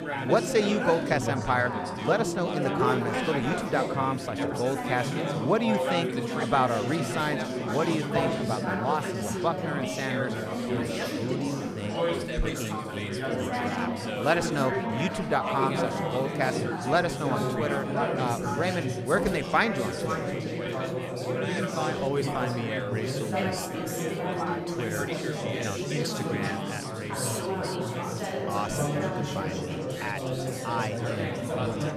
what say you, Goldcast Empire? Let us know in the comments. Go to YouTube.com/slash the Goldcast. What do you think about our resigns? What do you think about the losses of Buckner and Sanders? And who do you think we're picking in the draft? Let us know. YouTube.com/slash the Goldcast. Let us know on Twitter. Uh, Raymond, where can they find you on Twitter? You can find always find me at Ray Solis on Twitter and on instagram at ray solis 1 awesome and you can find me at i am rudy